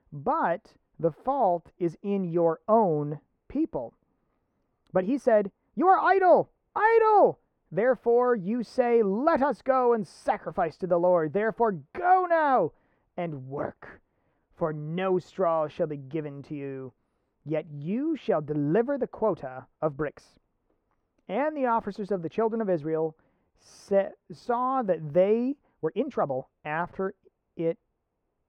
but the fault is in your own people. But he said, You are idle, idle! Therefore, you say, Let us go and sacrifice to the Lord. Therefore, go now and work, for no straw shall be given to you, yet you shall deliver the quota of bricks and the officers of the children of Israel saw that they were in trouble after it